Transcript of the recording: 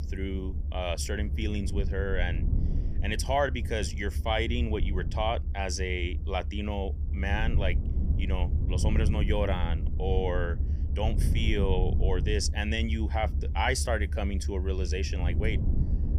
through uh, certain feelings with her and and it's hard because you're fighting what you were taught as a Latino man like you know los hombres no lloran or don't feel or this and then you have to I started coming to a realization like wait